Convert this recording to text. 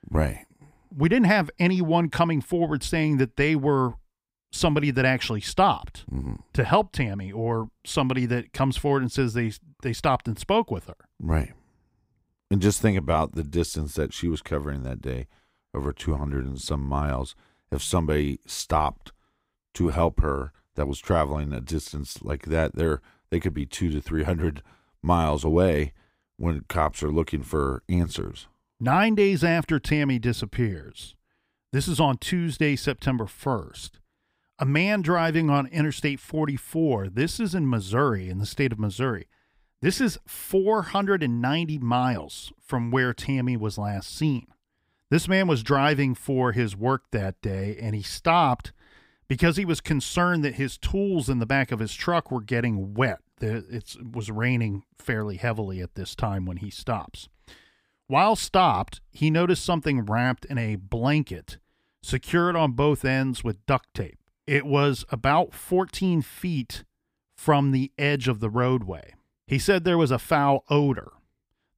right. we didn't have anyone coming forward saying that they were somebody that actually stopped mm-hmm. to help Tammy or somebody that comes forward and says they, they stopped and spoke with her Right and just think about the distance that she was covering that day over 200 and some miles. if somebody stopped to help her that was traveling a distance like that there they could be two to three hundred miles away when cops are looking for answers. nine days after Tammy disappears this is on Tuesday September 1st. A man driving on Interstate 44, this is in Missouri, in the state of Missouri. This is 490 miles from where Tammy was last seen. This man was driving for his work that day and he stopped because he was concerned that his tools in the back of his truck were getting wet. It was raining fairly heavily at this time when he stops. While stopped, he noticed something wrapped in a blanket secured on both ends with duct tape. It was about 14 feet from the edge of the roadway. He said there was a foul odor.